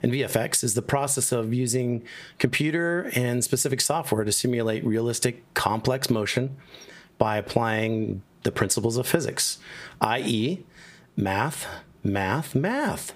and VFX is the process of using computer and specific software to simulate realistic complex motion by applying the principles of physics, i.e., math, math, math,